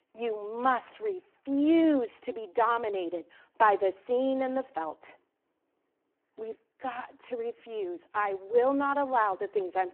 you must refuse to be dominated by the seen and the felt. We've got to refuse. I will not allow the things I'm